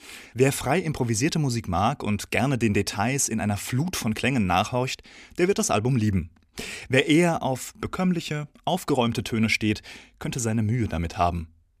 Wer frei improvisierte Musik mag und gerne den Details in einer Flut von Klängen nachhorcht, der wird das Album lieben. Wer eher auf bekömmliche, aufgeräumte Töne steht, könnte seine Mühe damit haben.